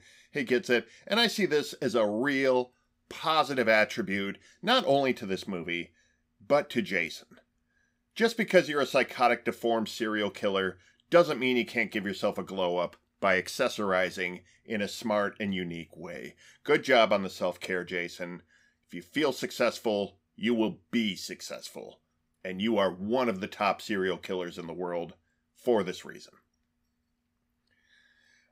he gets it. And I see this as a real positive attribute, not only to this movie, but to Jason. Just because you're a psychotic, deformed serial killer doesn't mean you can't give yourself a glow up by accessorizing in a smart and unique way. Good job on the self care, Jason. If you feel successful, you will be successful. And you are one of the top serial killers in the world for this reason.